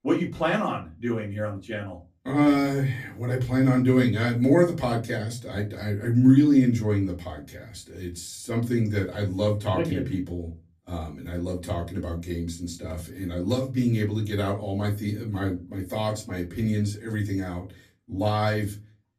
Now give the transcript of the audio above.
what you plan on doing here on the channel. Uh, what I plan on doing I, more of the podcast. I, I, I'm i really enjoying the podcast. It's something that I love talking okay. to people um, and I love talking about games and stuff. And I love being able to get out all my the- my my thoughts, my opinions, everything out live